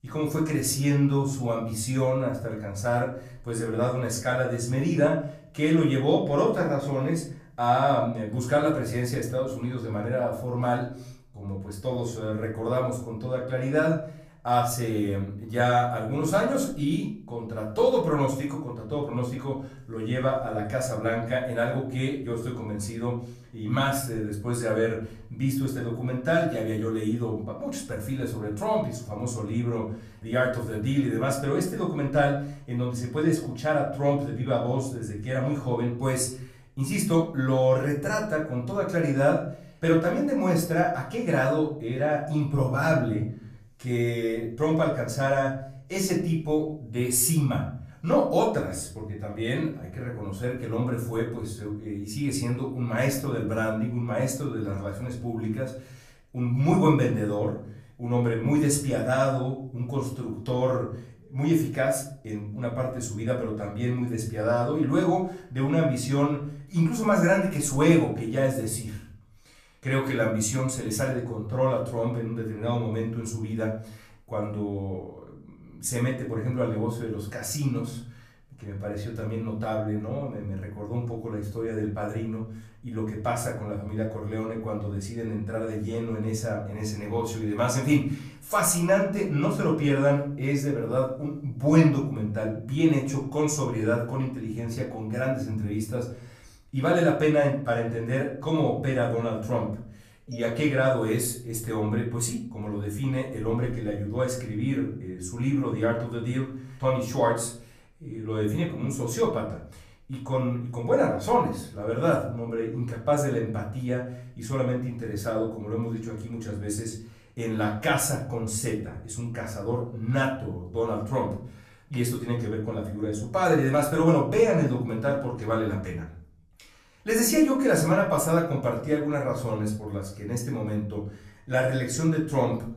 y cómo fue creciendo su ambición hasta alcanzar pues de verdad una escala desmedida que lo llevó por otras razones a buscar la presidencia de estados unidos de manera formal como pues todos recordamos con toda claridad, hace ya algunos años y contra todo pronóstico, contra todo pronóstico, lo lleva a la Casa Blanca en algo que yo estoy convencido, y más después de haber visto este documental, ya había yo leído muchos perfiles sobre Trump y su famoso libro, The Art of the Deal y demás, pero este documental en donde se puede escuchar a Trump de viva voz desde que era muy joven, pues, insisto, lo retrata con toda claridad pero también demuestra a qué grado era improbable que Trump alcanzara ese tipo de cima. No otras, porque también hay que reconocer que el hombre fue pues, eh, y sigue siendo un maestro del branding, un maestro de las relaciones públicas, un muy buen vendedor, un hombre muy despiadado, un constructor muy eficaz en una parte de su vida, pero también muy despiadado, y luego de una ambición incluso más grande que su ego, que ya es decir. Creo que la ambición se le sale de control a Trump en un determinado momento en su vida, cuando se mete, por ejemplo, al negocio de los casinos, que me pareció también notable, ¿no? Me, me recordó un poco la historia del padrino y lo que pasa con la familia Corleone cuando deciden entrar de lleno en esa, en ese negocio y demás. En fin, fascinante, no se lo pierdan. Es de verdad un buen documental, bien hecho, con sobriedad, con inteligencia, con grandes entrevistas. Y vale la pena para entender cómo opera Donald Trump y a qué grado es este hombre, pues sí, como lo define el hombre que le ayudó a escribir eh, su libro The Art of the Deal, Tony Schwartz, eh, lo define como un sociópata. Y con, y con buenas razones, la verdad, un hombre incapaz de la empatía y solamente interesado, como lo hemos dicho aquí muchas veces, en la caza con Z. Es un cazador nato Donald Trump. Y esto tiene que ver con la figura de su padre y demás. Pero bueno, vean el documental porque vale la pena. Les decía yo que la semana pasada compartí algunas razones por las que en este momento la reelección de Trump